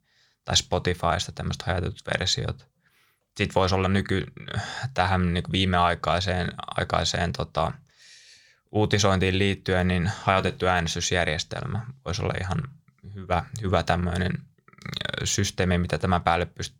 tai Spotifysta, tämmöiset hajautetut versiot. Sitten voisi olla nyky, tähän niin viimeaikaiseen aikaiseen, tota uutisointiin liittyen niin hajautettu äänestysjärjestelmä. Voisi olla ihan hyvä, hyvä tämmöinen systeemi, mitä tämän päälle